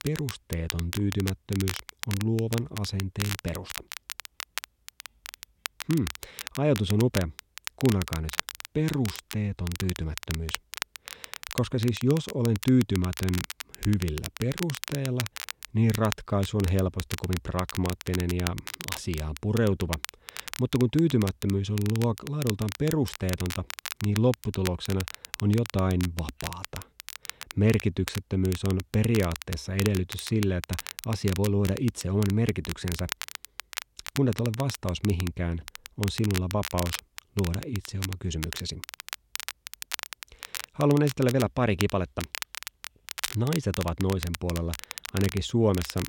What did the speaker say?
Perusteeton tyytymättömyys on luovan asenteen perusta. Hmm, ajatus on upea. Kuunnelkaa nyt. Perusteeton tyytymättömyys. Koska siis jos olen tyytymätön hyvillä perusteella, niin ratkaisu on helposti kovin pragmaattinen ja asiaan pureutuva. Mutta kun tyytymättömyys on laadultaan perusteetonta, niin lopputuloksena on jotain vapaata. Merkityksettömyys on periaatteessa edellytys sille, että asia voi luoda itse oman merkityksensä. Kun et ole vastaus mihinkään, on sinulla vapaus luoda itse oma kysymyksesi. Haluan esitellä vielä pari kipaletta naiset ovat noisen puolella, ainakin Suomessa,